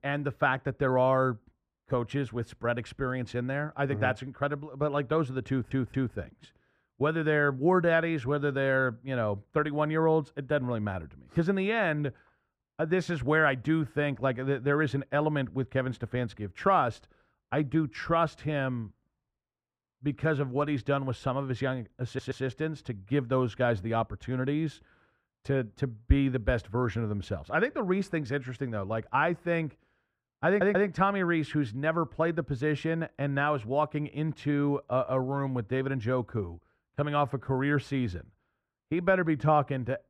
and the fact that there are coaches with spread experience in there i think mm-hmm. that's incredible but like those are the two things whether they're war daddies whether they're you know 31 year olds it doesn't really matter to me because in the end this is where I do think, like there is an element with Kevin Stefanski of trust. I do trust him because of what he's done with some of his young assistants to give those guys the opportunities to to be the best version of themselves. I think the Reese thing's interesting, though. Like I think, I think Tommy Reese, who's never played the position and now is walking into a, a room with David and Joe Koo, coming off a career season, he better be talking to